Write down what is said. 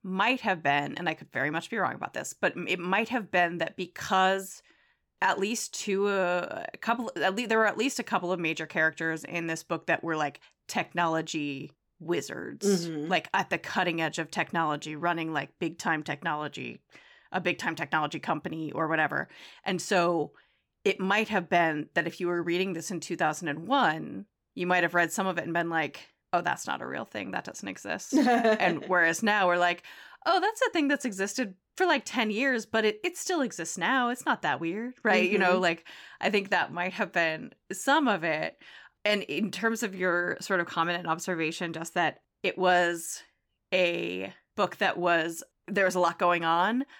might have been and i could very much be wrong about this but it might have been that because at least two a, a couple at least there were at least a couple of major characters in this book that were like technology wizards mm-hmm. like at the cutting edge of technology running like big time technology a big time technology company or whatever and so it might have been that if you were reading this in 2001 you might have read some of it and been like Oh, that's not a real thing. That doesn't exist. And whereas now we're like, oh, that's a thing that's existed for like ten years, but it it still exists now. It's not that weird, right? Mm -hmm. You know, like I think that might have been some of it. And in terms of your sort of comment and observation, just that it was a book that was there was a lot going on.